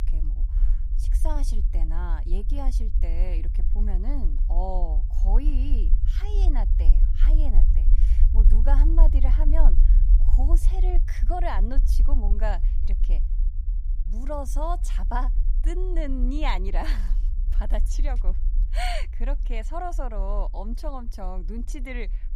뭐 식사하실 때나 얘기하실 때 이렇게 보면은 어 거의 하이에나 때예요 하이에나 때뭐 누가 한 마디를 하면 고새를 그거를 안 놓치고 뭔가 이렇게 물어서 잡아 뜯는이 아니라 받아치려고 그렇게 서로서로 서로 엄청 엄청 눈치들을